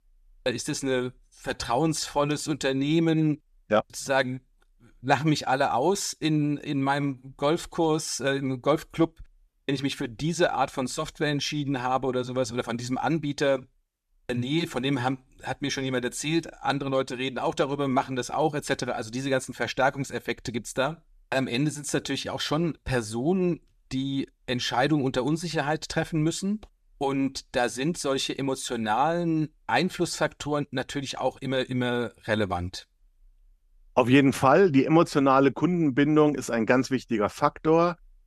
Ist das ein vertrauensvolles Unternehmen? Ja. Sozusagen lachen mich alle aus in, in meinem Golfkurs, äh, im Golfclub. Wenn ich mich für diese Art von Software entschieden habe oder sowas oder von diesem Anbieter, nee, von dem haben, hat mir schon jemand erzählt, andere Leute reden auch darüber, machen das auch etc. Also diese ganzen Verstärkungseffekte gibt es da. Am Ende sind es natürlich auch schon Personen, die Entscheidungen unter Unsicherheit treffen müssen. Und da sind solche emotionalen Einflussfaktoren natürlich auch immer, immer relevant. Auf jeden Fall. Die emotionale Kundenbindung ist ein ganz wichtiger Faktor.